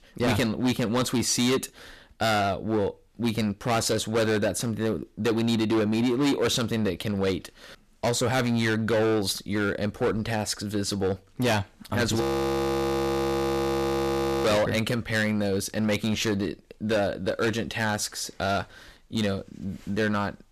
Yeah. we can we can once we see it, uh, will we can process whether that's something that we need to do immediately or something that can wait. Also, having your goals, your important tasks visible, yeah, I'm as well, figured. and comparing those and making sure that the the urgent tasks. Uh, you know they're not